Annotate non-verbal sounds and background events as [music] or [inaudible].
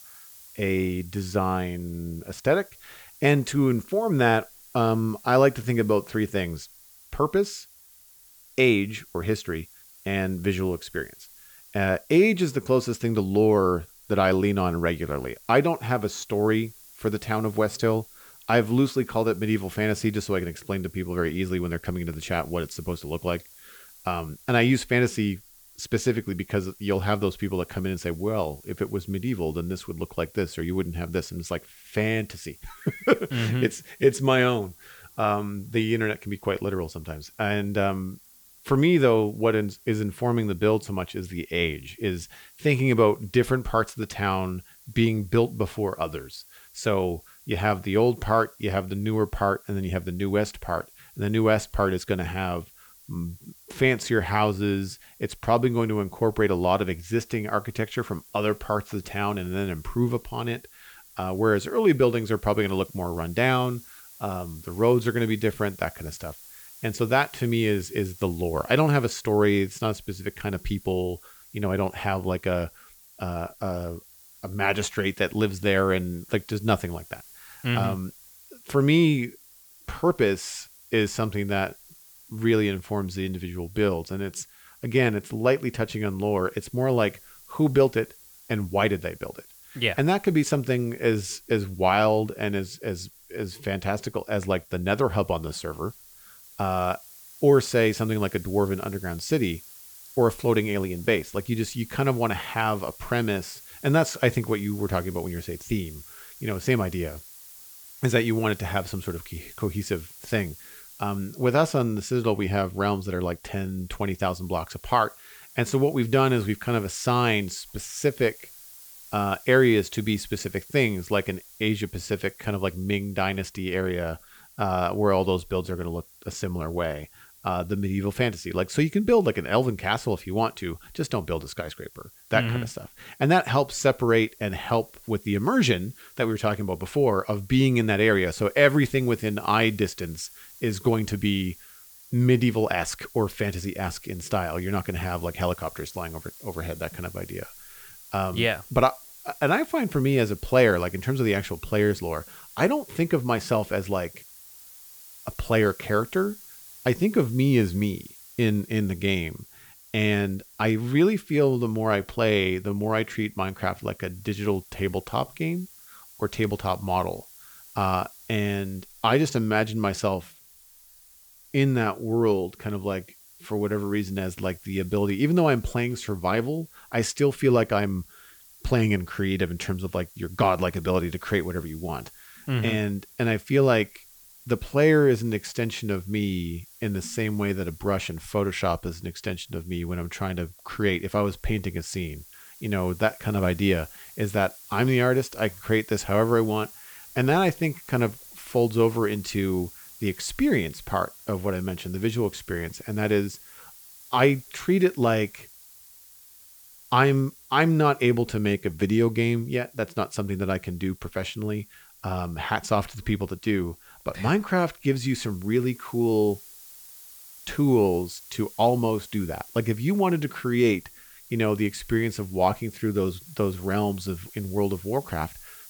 A design aesthetic. And to inform that, um, I like to think about three things purpose, age or history, and visual experience. Uh, age is the closest thing to lore that I lean on regularly. I don't have a story for the town of West Hill. I've loosely called it medieval fantasy just so I can explain to people very easily when they're coming into the chat what it's supposed to look like. Um, and I use fantasy. Specifically, because you'll have those people that come in and say, "Well, if it was medieval, then this would look like this, or you wouldn't have this." And it's like fantasy. [laughs] mm-hmm. It's it's my own. Um, the internet can be quite literal sometimes. And um, for me, though, what is, is informing the build so much is the age. Is thinking about different parts of the town being built before others. So you have the old part, you have the newer part, and then you have the new west part. And the new west part is going to have fancier houses it's probably going to incorporate a lot of existing architecture from other parts of the town and then improve upon it uh, whereas early buildings are probably going to look more run down um, the roads are going to be different that kind of stuff and so that to me is is the lore i don't have a story it's not a specific kind of people you know i don't have like a a, a, a magistrate that lives there and like does nothing like that mm-hmm. um for me purpose is something that really informs the individual builds and it's again it's lightly touching on lore it's more like who built it and why did they build it yeah and that could be something as as wild and as as as fantastical as like the nether hub on the server uh or say something like a dwarven underground city or a floating alien base like you just you kind of want to have a premise and that's i think what you were talking about when you were say theme you know same idea is that you want it to have some sort of co- cohesive thing um, with us on the Sizzle, we have realms that are like 10, 20,000 blocks apart. And so, what we've done is we've kind of assigned specific uh, areas to be specific things, like an Asia Pacific kind of like Ming Dynasty area uh, where all those builds are going to look a similar way. Uh, the medieval fantasy. Like, so you can build like an elven castle if you want to. Just don't build a skyscraper. That mm-hmm. kind of stuff. And that helps separate and help with the immersion that we were talking about before of being in that area. So everything within eye distance is going to be medieval esque or fantasy esque in style. You're not going to have like helicopters flying over overhead. That kind of idea. Um, yeah. But I, and I find for me as a player, like in terms of the actual player's lore, I don't think of myself as like a player character. I think of me as me in in the game, and I really feel the more I play, the more I treat Minecraft like a digital tabletop game or tabletop model. Uh, and I just imagine myself in that world, kind of like for whatever reason, as like the ability. Even though I'm playing survival, I still feel like I'm playing in creative in terms of like your godlike ability to create whatever you want. Mm-hmm. And and I feel like the player is an extension of me in the same way that a brush in photoshop is an extension of me when i'm trying to create if i was painting a scene you know that kind of idea is that i'm the artist i can create this however i want and that i think kind of folds over into the experience part of what i mentioned the visual experience and that is i treat it like i'm i'm not able to make a video game yet that's not something that i can do professionally um, hats off to the people that do but minecraft gives you some really cool tools to almost do that like if you wanted to create you know the experience of walking through those those realms of in world of warcraft